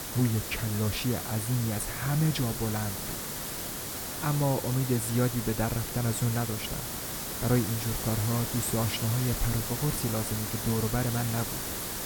بوی کلاشی عظیمی از همه جا بلند بود. اما امید زیادی به در رفتن از اون نداشتم. برای اینجور جور کارها دوست آشناهای پر و آشناهای پروپاگورسی لازمه که دور بر من نبود.